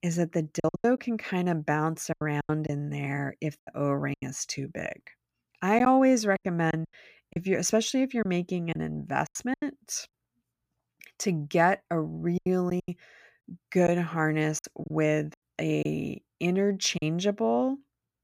is that the dildo can kind of bounce around in there if the O-ring is too big. I always recommend if you especially if you're making an investment to get a really good harness with a interchangeable